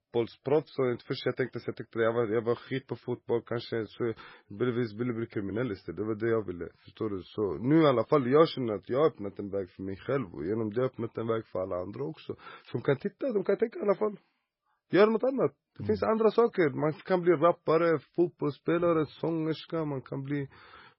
Först Jag tänkte, så jag, tänkte, jag var skit jag var på fotboll. Kanske blev blir kriminell istället. Det var det jag ville. Förstår du. Så nu i alla fall, Jag känner att har öppnat en väg för mig själv och genom det öppnat en väg för alla andra också. Som kan titta. och De kan tänka i alla fall. Gör något annat. Det mm. finns andra saker. Man kan bli rappare, fotbollsspelare, sångerska. Man kan bli